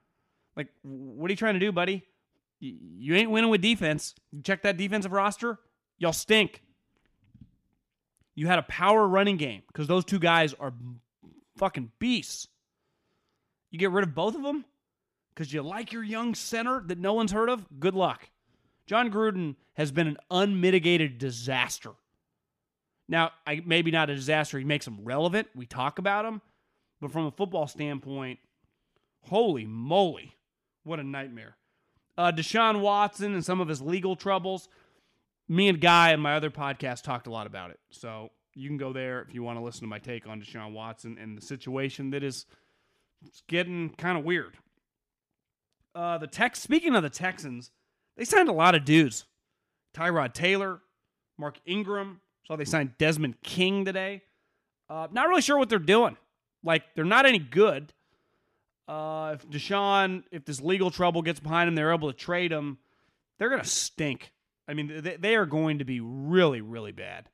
like what are you trying to do buddy you ain't winning with defense you check that defensive roster y'all stink you had a power running game because those two guys are fucking beasts you get rid of both of them because you like your young center that no one's heard of good luck john gruden has been an unmitigated disaster now I, maybe not a disaster he makes them relevant we talk about them but from a football standpoint holy moly what a nightmare uh deshaun watson and some of his legal troubles me and guy and my other podcast talked a lot about it so you can go there if you want to listen to my take on deshaun watson and the situation that is it's getting kind of weird. Uh, the Tex, speaking of the Texans, they signed a lot of dudes: Tyrod Taylor, Mark Ingram. So they signed Desmond King today. Uh, not really sure what they're doing. Like they're not any good. Uh, if Deshaun, if this legal trouble gets behind him, they're able to trade him. They're gonna stink. I mean, they, they are going to be really, really bad.